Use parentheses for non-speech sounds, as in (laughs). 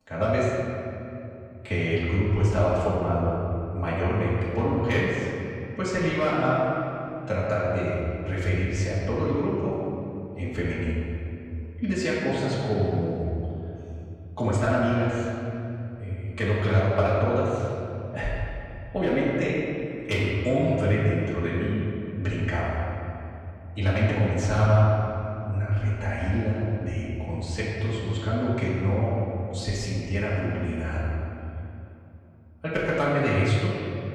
Cada vez que el grupo estaba formado mayormente por mujeres, pues él iba a tratar de referirse a todo el grupo en femenino y decía cosas como como están amigas eh, quedó claro para todas (laughs) obviamente el hombre dentro de mí brincaba y la mente comenzaba una retahíla de conceptos buscando que no se sintiera vulnerado al percatarme de esto